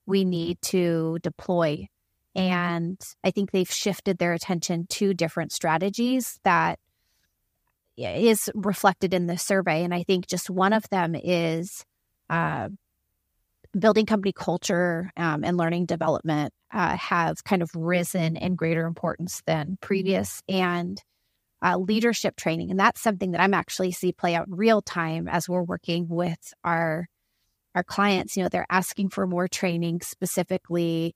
we need to deploy and i think they've shifted their attention to different strategies that is reflected in the survey and i think just one of them is uh, building company culture um, and learning development uh, have kind of risen in greater importance than previous and uh, leadership training and that's something that i'm actually see play out in real time as we're working with our our clients you know they're asking for more training specifically